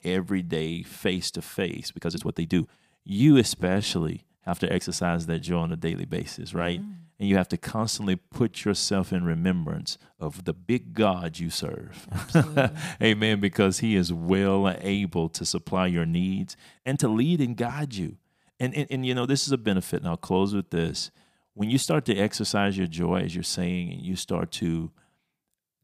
every day face to face because it's mm-hmm. what they do you especially have to exercise that joy on a daily basis right mm-hmm. and you have to constantly put yourself in remembrance of the big god you serve amen because he is well able to supply your needs and to lead and guide you and, and, and you know this is a benefit and i'll close with this when you start to exercise your joy as you're saying and you start to